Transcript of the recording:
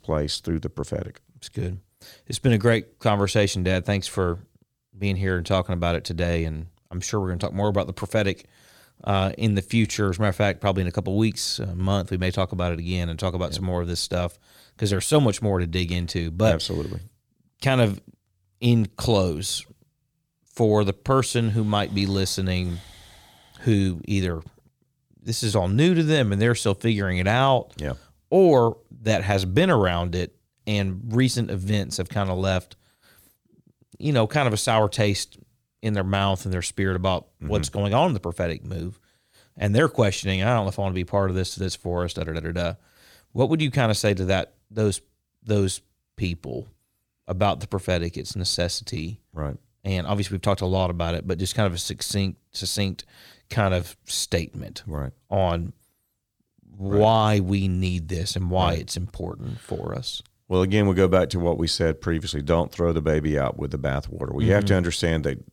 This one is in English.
place through the prophetic. It's good. It's been a great conversation, Dad. Thanks for being here and talking about it today. And I'm sure we're going to talk more about the prophetic. Uh, in the future, as a matter of fact, probably in a couple weeks, a month, we may talk about it again and talk about yeah. some more of this stuff because there's so much more to dig into. But absolutely, kind of in close for the person who might be listening, who either this is all new to them and they're still figuring it out, yeah, or that has been around it and recent events have kind of left, you know, kind of a sour taste in their mouth and their spirit about mm-hmm. what's going on in the prophetic move and they're questioning I don't know if I want to be part of this this forest, da, da, da, da, da. What would you kind of say to that those those people about the prophetic, its necessity? Right. And obviously we've talked a lot about it, but just kind of a succinct succinct kind of statement right on right. why we need this and why right. it's important for us. Well again, we go back to what we said previously, don't throw the baby out with the bathwater. We mm-hmm. have to understand that